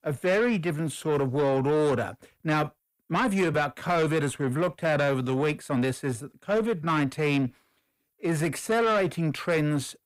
a very different sort of world order. Now, my view about COVID, as we've looked at over the weeks on this, is that COVID 19 is accelerating trends